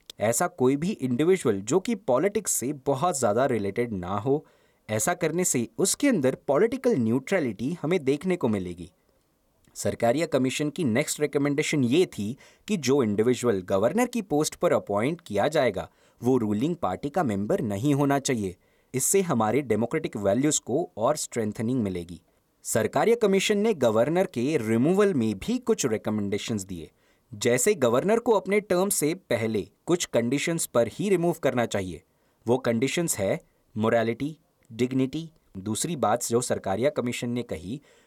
ऐसा कोई भी इंडिविजुअल जो कि पॉलिटिक्स से बहुत ज़्यादा रिलेटेड ना हो ऐसा करने से उसके अंदर पॉलिटिकल न्यूट्रलिटी हमें देखने को मिलेगी सरकारिया कमीशन की नेक्स्ट रिकमेंडेशन ये थी कि जो इंडिविजुअल गवर्नर की पोस्ट पर अपॉइंट किया जाएगा वो रूलिंग पार्टी का मेंबर नहीं होना चाहिए इससे हमारे डेमोक्रेटिक वैल्यूज को और स्ट्रेंथनिंग मिलेगी सरकारिया कमीशन ने गवर्नर के रिमूवल में भी कुछ रिकमेंडेशन दिए जैसे गवर्नर को अपने टर्म से पहले कुछ कंडीशंस पर ही रिमूव करना चाहिए वो कंडीशंस है मोरालिटी डिग्निटी दूसरी बात जो सरकारिया कमीशन ने कही